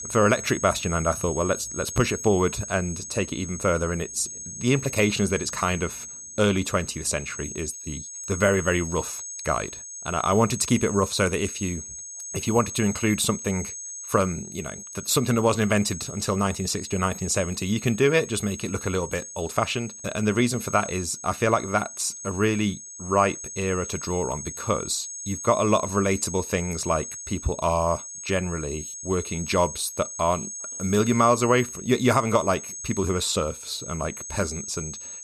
for Electric Bastion, and I thought, well, let's, let's push it forward and take it even further. And it's the implication is that it's kind of early 20th century is the, the very, very rough guide. And I wanted to keep it rough so that if you, if you wanted to include something from you know that's something that wasn't invented until 1960 or 1970 you can do it just make it look a little bit old fashioned and the reason for that is i feel like that's a really ripe era to draw on because you've got a lot of relatable things like people are generally working jobs that aren't a million miles away from you, you haven't got like people who are serfs and like peasants and